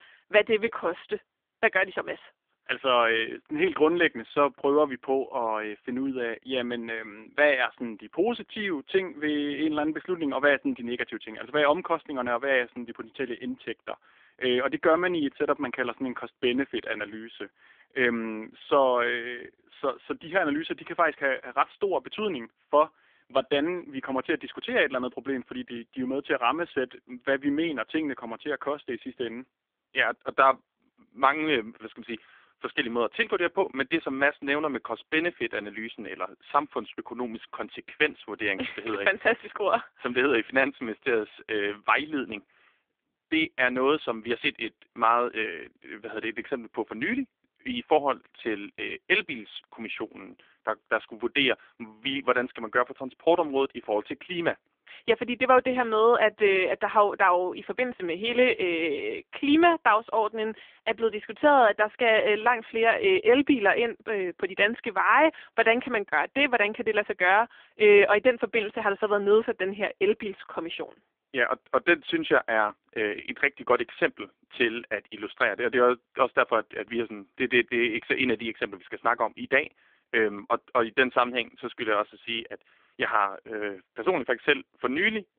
hvad det vil koste? Hvad gør de så, med? Altså helt grundlæggende så prøver vi på at finde ud af, men hvad er sådan de positive ting ved en eller anden beslutning og hvad er sådan de negative ting. Altså hvad er omkostningerne og hvad er sådan de potentielle indtægter. Og det gør man i et setup man kalder sådan en cost benefit analyse. Så, så, så de her analyser de kan faktisk have ret stor betydning for hvordan vi kommer til at diskutere et eller andet problem, fordi de jo med til at ramme hvad vi mener tingene kommer til at koste i sidste ende. Ja og der er mange hvad skal man sige forskellige måder at tilgå det på, men det som massen nævner med cost benefit analysen eller samfundsøkonomisk konsekvensvurdering, som det hedder. fantastisk ord. Som det hedder i finansministeriets øh, vejledning, det er noget som vi har set et meget, øh, hvad det, et eksempel på for nylig i forhold til øh, elbilskommissionen, der, der skulle vurdere vi, hvordan skal man gøre på transportområdet i forhold til klima. Ja, fordi det var jo det her med, at at der har der er jo i forbindelse med hele klimadagsordnen er blevet diskuteret, at der skal langt flere elbiler ind på de danske veje. Hvordan kan man gøre det? Hvordan kan det lade sig gøre? Og i den forbindelse har der så været nedsat den her elbilskommission. Ja, og og den synes jeg er et rigtig godt eksempel til at illustrere det. Og det er også derfor, at, at vi har sådan. Det, det, det er ikke så en af de eksempler, vi skal snakke om i dag. Og og i den sammenhæng så skulle jeg også sige, at jeg har øh, personligt faktisk selv for nylig